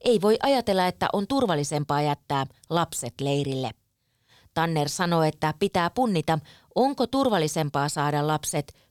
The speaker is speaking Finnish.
Ei voi ajatella, että on turvallisempaa jättää lapset leirille. Tanner sanoo, että pitää punnita, onko turvallisempaa saada lapset